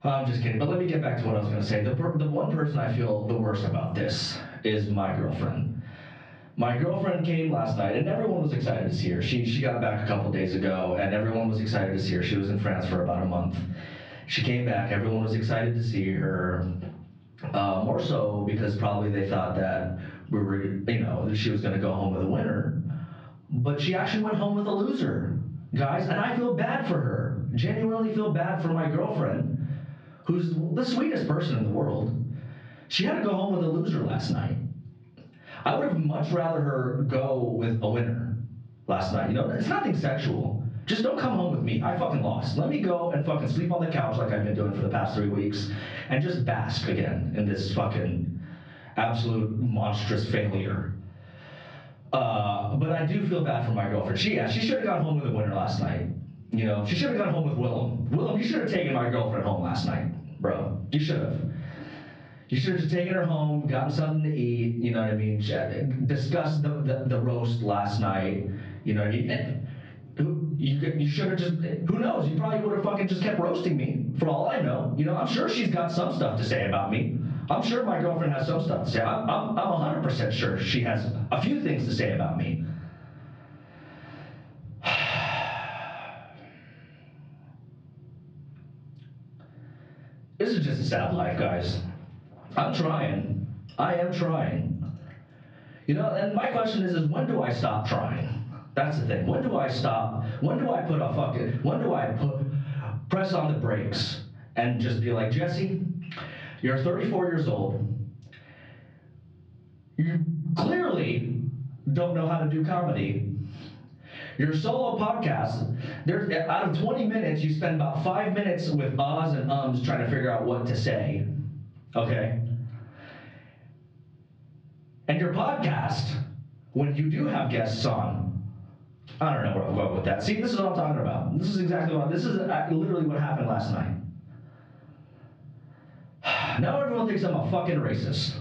I'm just kidding. But let me get back to what I was gonna say. The per- the one person I feel the worst about this is my girlfriend. My girlfriend came last night, and everyone was excited to see her. She she got back a couple days ago, and everyone was excited to see her. She was in France for about a month. She came back. Everyone was excited to see her. Uh, more so because probably they thought that we were you know she was going to go home with a winner but she actually went home with a loser guys and i feel bad for her genuinely feel bad for my girlfriend who's the sweetest person in the world she had to go home with a loser last night i would have much rather her go with a winner last night you know it's nothing sexual just don't come home with me i fucking lost let me go and fucking sleep on the couch like i've been doing for the past three weeks and just bask again in this fucking Absolute monstrous failure. Uh, but I do feel bad for my girlfriend. She has. She should have gone home with a winner last night. You know, she should have gone home with Willem. Willem, you should have taken my girlfriend home last night, bro. You should have. You should have just taken her home, gotten something to eat. You know what I mean? She, uh, discussed the, the, the roast last night. You know what I mean? It, you you should have just, who knows? You probably would have fucking just kept roasting me for all I know. You know, I'm sure she's got some stuff to say about me i'm sure my girlfriend has some stuff to say I'm, I'm, I'm 100% sure she has a few things to say about me this is just a sad life guys i'm trying i am trying you know and my question is is when do i stop trying that's the thing when do i stop when do i put a fuck when do i put press on the brakes and just be like jesse you're 34 years old. You clearly don't know how to do comedy. Your solo podcast, there's out of 20 minutes you spend about 5 minutes with ahs and ums trying to figure out what to say. Okay. And your podcast when you do have guests on, I don't know where I'm going with that. See, this is what I'm talking about. This is exactly what I, this is literally what happened last night. Now, everyone thinks I'm a fucking racist.